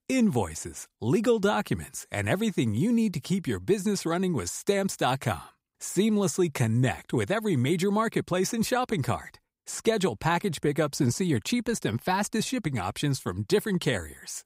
invoices, legal documents, and everything you need to keep your business running with Stamps.com seamlessly connect with every major marketplace and shopping cart. Schedule package pickups and see your cheapest and fastest shipping options from different carriers